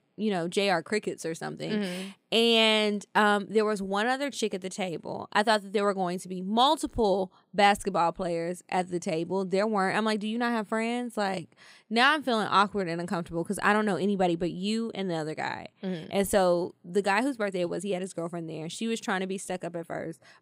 You know, JR Crickets or something. Mm -hmm. And um, there was one other chick at the table. I thought that there were going to be multiple basketball players at the table. There weren't. I'm like, do you not have friends? Like, now I'm feeling awkward and uncomfortable because I don't know anybody but you and the other guy. Mm -hmm. And so the guy whose birthday it was, he had his girlfriend there. She was trying to be stuck up at first,